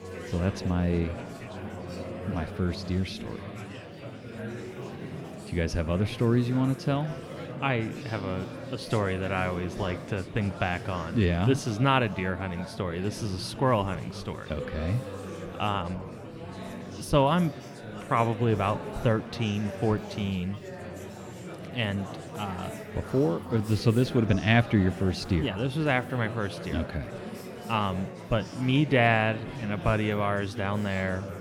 So that's my my first deer story. Do you guys have other stories you want to tell? I have a, a story that I always like to think back on. Yeah. This is not a deer hunting story. This is a squirrel hunting story. Okay. Um, So I'm probably about 13, 14. And... Uh, Before... Or the, so this would have been after your first deer. Yeah, this was after my first deer. Okay. Um, But me, dad, and a buddy of ours down there,